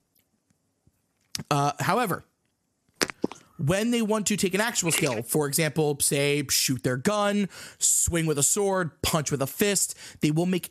Uh, however, when they want to take an actual skill, for example, say shoot their gun, swing with a sword, punch with a fist, they will make